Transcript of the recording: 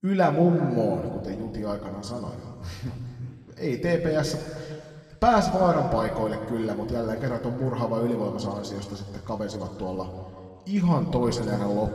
ylämummoon, kuten Juti aikanaan sanoi. Ei TPS pääs vaaran paikoille kyllä, mutta jälleen kerran tuon murhava ylivoimansa ansiosta sitten kavesivat tuolla ihan toisen erän